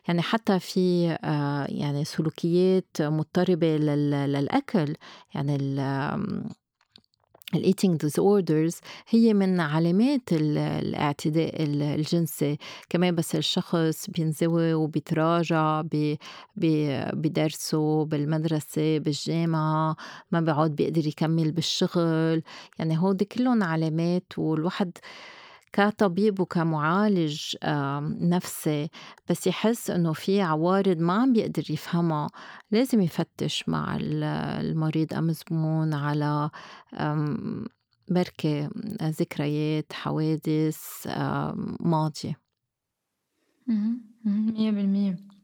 يعني حتى في يعني سلوكيات مضطربة للأكل يعني الـ هي من علامات الإعتداء الجنسي كمان بس الشخص بينزوي وبيتراجع بدرسه بي, بي, بالمدرسة بالجامعة ما بيعود بيقدر يكمل بالشغل يعني هودي كلهم علامات والواحد كطبيب وكمعالج نفسي بس يحس انه في عوارض ما عم بيقدر يفهمها لازم يفتش مع المريض امزمون على بركة ذكريات حوادث ماضية مية بالمية